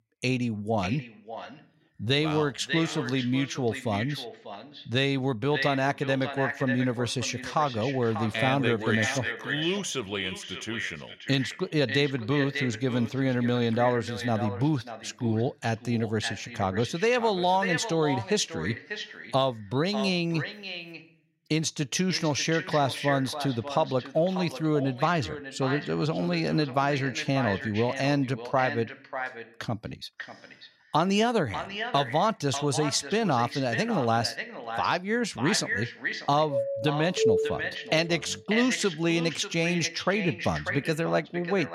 They wow. were exclusively mutual funds. They were built on academic work from the University of Chicago, where the founder and they of the were exclusively institutional. And sc- yeah, David Booth, who's given three hundred million dollars, is now the Booth School at the University of Chicago. So they have a long and storied history of bringing institutional share class funds to the public only through an advisor. So there, there was only an advisor channel, if you will, and to private companies. On the other hand, Avantis was a spinoff, and I think in the last five years, recently, of Dimensional funds and exclusively in exchange traded funds, because they're like, well, wait,